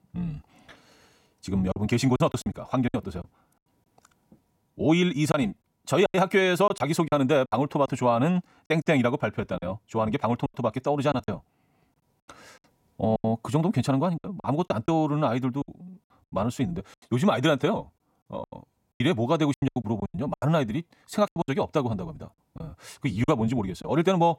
음. 지금 여러분 계신 곳은 어떻습니까? 환경이 어떠세요 오일 이사님. 저희 아이 학교에서 자기 소개하는데 방울토마토 좋아하는 땡땡이라고 발표했다네요. 좋아하는 게 방울토마토밖에 떠오르지 않았대요. 어, 그 정도면 괜찮은 거 아닌가요? 뭐 아무것도 안 떠오르는 아이들도 많을 수 있는데 요즘 아이들한테요. 어, 미래에 뭐가 되고 싶냐고 물어보면요 많은 아이들이 생각해 본 적이 없다고 한다고 합니다. 어, 그 이유가 뭔지 모르겠어요. 어릴 때는 뭐,